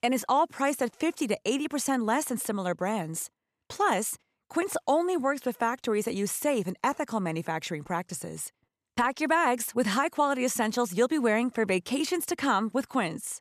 And is all priced at 50 to 80% less than similar brands. Plus, Quince only works with factories that use safe and ethical manufacturing practices. Pack your bags with high-quality essentials you'll be wearing for vacations to come with Quince.